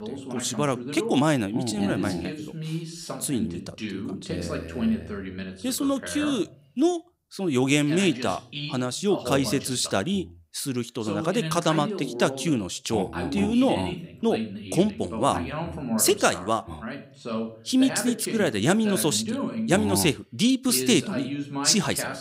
てこうしばらく結構前の1年ぐらい前なんやけど、うんうんうんついに見たっていう感じで、ねえー。で、その Q の,その予言めいた話を解説したりする人の中で固まってきた Q の主張っていうのの根本は、世界は秘密に作られた闇の組織、闇の政府、うん、ディープステートに支配され